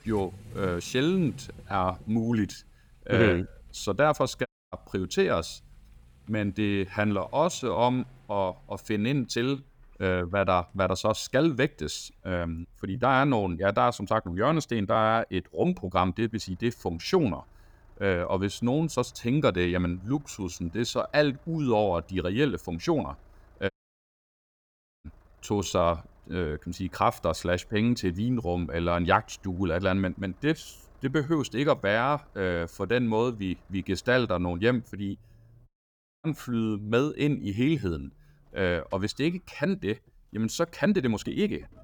jo øh, sjældent er muligt. Mm. Øh, så derfor skal prioriteres men det handler også om at, at finde ind til, øh, hvad, der, hvad der så skal vægtes. Øh, fordi der er nogle, ja, der er, som sagt nogle hjørnesten, der er et rumprogram, det vil sige, det er funktioner. Øh, og hvis nogen så tænker det, jamen, luksusen, det er så alt ud over de reelle funktioner, øh, tog øh, sig kræfter slash penge til et vinrum eller en jagtstue, eller et eller andet, men, men det, det behøves ikke at bære øh, for den måde, vi, vi gestalter nogle hjem, fordi gerne flyde med ind i helheden. Og hvis det ikke kan det, jamen så kan det det måske ikke.